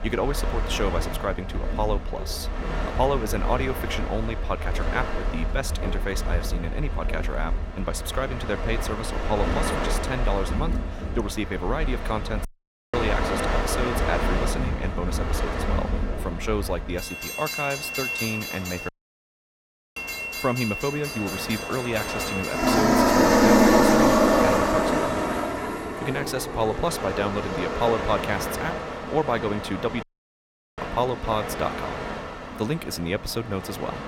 you can always support the show by subscribing to Apollo Plus. Apollo is an audio fiction only podcatcher app with the best interface I have seen in any podcatcher app. And by subscribing to their paid service Apollo Plus for just $10 a month, you'll receive a variety of content early access to episodes, ad free listening, and bonus episodes as well, from shows like the SCP Archives, 13, and Mayfair From Hemophobia, you will receive early access to new episodes as well as ad free listening and other perks along the way. You can access Apollo Plus by downloading the Apollo Podcasts app or by going to www.apolopods.com the link is in the episode notes as well